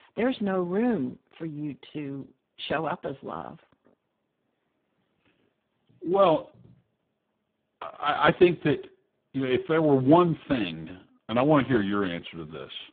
there's no room for you to show up as love. Well, I, I think that, you know, if there were one thing, and I want to hear your answer to this,